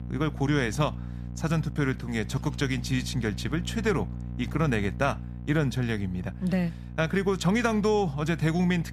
이걸 고려해서. 사전 투표를 통해 적극적인 지지층 결집을 최대로 이끌어내겠다 이런 전략입니다. 네. 아, 그리고 정의당도 어제 대국민